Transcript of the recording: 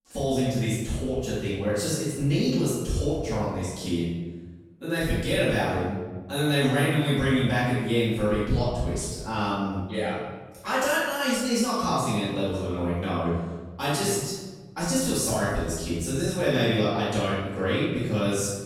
falls into this torture thing where it's just it's needless torture on this kid. Then they forget about him, and then they randomly bring him back at the end for a big plot twist. Um, yeah i don't know he's, he's not casting it levels of annoying no i just mm. i just feel sorry for this kid so this is where maybe like i don't agree because